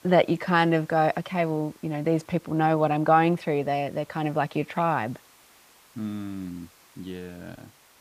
That you kind of go, okay, well, you know, these people know what I'm going through. They're they're kind of like your tribe. Mm, yeah.